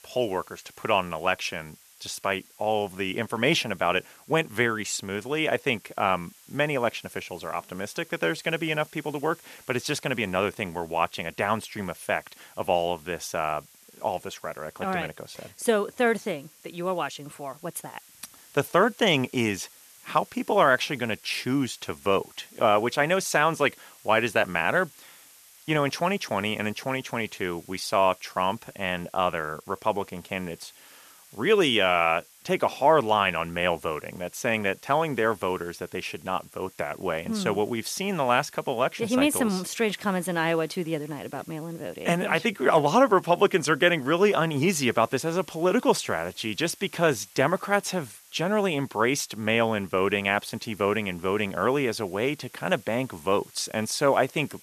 poll workers to put on an election despite all of the information about it went very smoothly i think um, many election officials are optimistic that there's going to be enough people to work but it's just going to be another thing we're watching a downstream effect of all of this uh, all of this rhetoric like all domenico right. said so third thing that you are watching for what's that the third thing is how people are actually going to choose to vote uh, which i know sounds like why does that matter you know in 2020 and in 2022 we saw trump and other republican candidates Really uh, take a hard line on mail voting. That's saying that telling their voters that they should not vote that way. And hmm. so, what we've seen the last couple of elections. He cycles, made some strange comments in Iowa, too, the other night about mail in voting. And I, I think a lot of Republicans are getting really uneasy about this as a political strategy, just because Democrats have generally embraced mail in voting, absentee voting, and voting early as a way to kind of bank votes. And so, I think